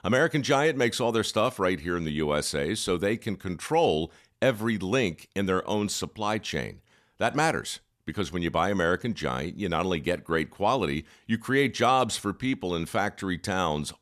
American Giant makes all their stuff right here in the USA so they can control every link in their own supply chain. That matters because when you buy American Giant, you not only get great quality, you create jobs for people in factory towns